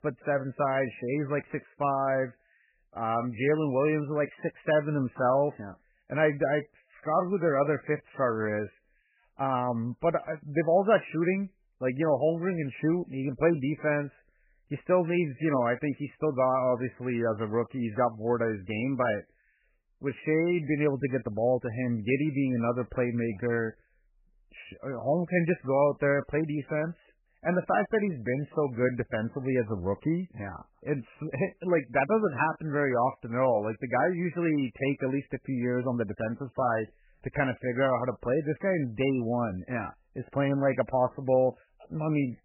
seven side, Shays like six five, um, Jalen Williams is like six seven himself. Yeah. And I, I forgot who their other fifth starter is. Um, but they've all got shooting. Like, you know, Holmgren can shoot, he can play defense. He still needs, you know. I think he's still got obviously as a rookie. He's got more to his game, but with Shea being able to get the ball to him, Giddy being another playmaker, yeah. Home can just go out there play defense. And the fact that he's been so good defensively as a rookie, yeah, it's it, like that doesn't happen very often at all. Like the guys usually take at least a few years on the defensive side to kind of figure out how to play. This guy in day one, yeah, is playing like a possible. I mean,